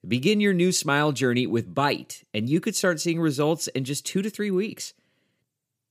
Begin your new smile journey with Bite, and you could start seeing results in just two to three weeks.